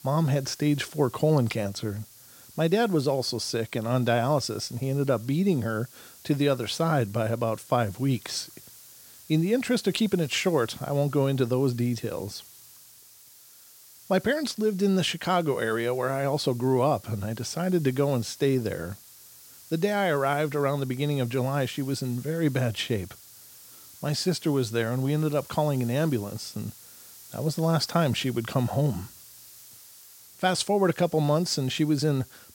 mom had stage 4 colon cancer. My dad was also sick and on dialysis, and he ended up beating her to the other side by about five weeks. In the interest of keeping it short, I won't go into those details. My parents lived in the Chicago area where I also grew up, and I decided to go and stay there. The day I arrived around the beginning of July, she was in very bad shape. My sister was there and we ended up calling an ambulance, and that was the last time she would come home. Fast forward a couple months and she was in